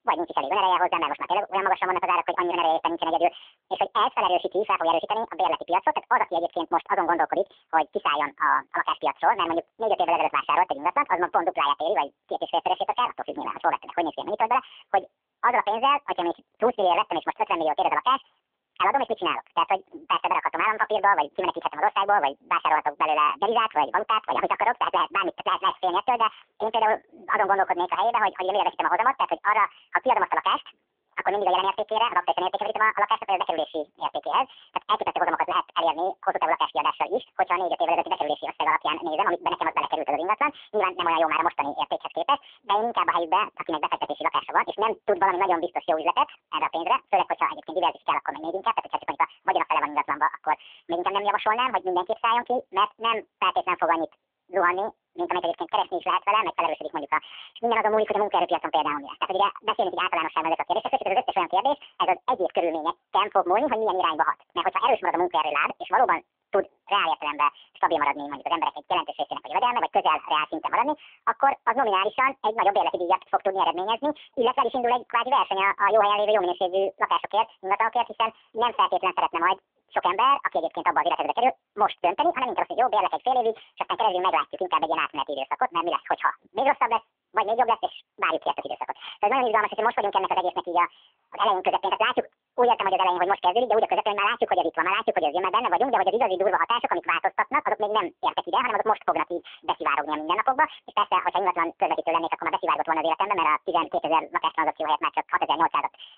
vagy nincs is elég önereje hozzá, mert most már tényleg olyan magasan vannak az árak, hogy annyi önereje éppen nincsen egyedül, és hogy ez felerősíti, fel fog erősíteni a bérleti piacot, tehát az, aki egyébként most azon gondolkodik, hogy kiszálljon a, a lakáspiacról, mert mondjuk 4 öt évvel ezelőtt vásárolt egy ingatlant, az ma pont dupláját éri, vagy két és félszeresét akár, attól függ nyilván, hogy hol vettem meg, hogy néz ki, hogy mennyit tölt bele, hogy azzal a pénzzel, hogyha én mondjuk 20 millióért vettem, és most 50 milliót ér ez a lakás, eladom, és mit csinálok? Tehát, hogy persze berakhatom állampapírba, vagy kimenekíthetem az országból, vagy vásárolhatok belőle devizát, vagy valutát, vagy amit akarok, tehát lehet bármit, tehát lehet, lehet félni ettől, de én például azon gondolkodnék a helyébe, hogy, hogy ugye mire vetítem a hozamot, tehát, hogy arra, ha kiadom azt a lakást, akkor mindig a jelen értékére, az aktuálisan értékevetítem a, a lakásnak, vagy az bekerülési értékéhez. Tehát elképesztő hozamokat lehet elérni hosszú távú lakáskiadással is, hogyha a négy-öt évvel ezelőtti bekerülési összeg alapján nézem, amit be nekem az belekerült az az ingatlan. Nyilván nem olyan jó már a mostani értékhez képest, de én inkább a helyükbe, akinek befektetési lakása van, és nem tud valami nagyon biztos jó üzletet, erre a pénzre, főleg, hogyha egyébként diverzifikál, akkor meg még inkább, tehát hogyha csak mondjuk a vagyon a fele van ingatlanba, akkor még inkább nem javasolnám, hogy mindenképp szálljon ki, mert nem feltétlen fog annyit zuhanni, mint amelyet egyébként keresni is lehet vele, meg felerősödik mondjuk a... És minden azon múlik, hogy a munkaerőpiacon például mi lesz. Tehát, hogy ugye beszélünk így általánosságban ezekről a kérdésekről, csak ez az összes olyan kérdés, ez az egyéb körülmények Ken fog múlni, hogy milyen irányba hat. Mert hogyha erős marad a munkaerő láb, és valóban tud reál értelemben stabil maradni mondjuk az emberek egy jelentős részének a jövedelme, vagy közel reál szinten maradni, akkor az nominálisan egy nagyobb érleti díjat fog tudni eredményezni, illetve el is indul egy kvázi verseny a jó helyen lévő, jó minőségű lakásokért, ingatlanokért, hiszen nem feltétlen szeretne majd. Sok ember, aki egyébként abba az élethezbe kerül, most dönteni, hanem inkább azt mondjuk, jó, bérlek egy fél évig, és aztán keresgünk, meglátjuk inkább egy ilyen átmeneti időszakot, mert mi lesz, hogyha még rosszabb lesz, vagy még jobb lesz, és várjuk ki ezt az időszakot. Szóval ez nagyon izgalmas, hiszen most vagyunk ennek az egésznek így a az elején közepén, tehát látjuk úgy értem, hogy az elején, hogy most kezdődik, de úgy a közepén, hogy már látjuk, hogy ez itt van, már látjuk, hogy ez jön, már benne vagyunk, de hogy az igazi durva hatások, amik változtatnak, azok még nem értek ide, hanem azok most fognak így beszivárogni a mindennapokba, és persze, hogyha ingatlan közvetítő lennék, akkor már beszivárgott volna az életemben, mert a 12 ezer lakástranzakció helyett már csak 6800-at